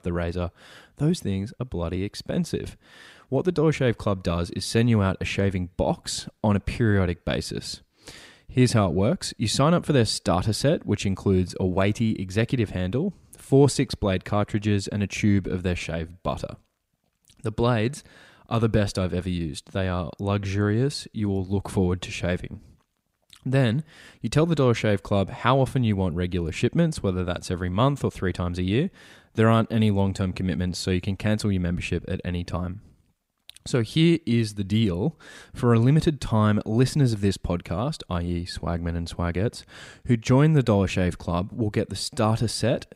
the razor those things are bloody expensive what the dollar shave club does is send you out a shaving box on a periodic basis here's how it works you sign up for their starter set which includes a weighty executive handle 4-6 blade cartridges and a tube of their shaved butter the blades are the best i've ever used they are luxurious you will look forward to shaving then you tell the dollar shave club how often you want regular shipments whether that's every month or three times a year there aren't any long-term commitments so you can cancel your membership at any time so here is the deal for a limited time listeners of this podcast i.e swagmen and swagettes who join the dollar shave club will get the starter set